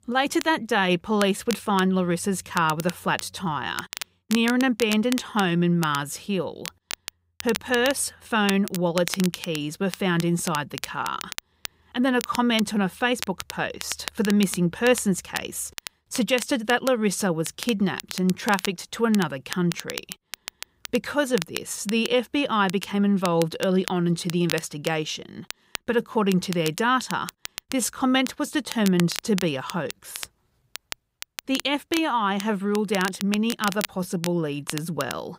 Later that day, police would find Larissa's car with a flat tire near an abandoned home in Mars Hill. Her purse, phone, wallet and keys were found inside the car. And then a comment on a Facebook post for the missing persons case suggested that Larissa was kidnapped and trafficked to another country. Because of this, the FBI became involved early on into the investigation, but according to their data, this comment was determined to be a hoax. The FBI have ruled out many other possible leads as well.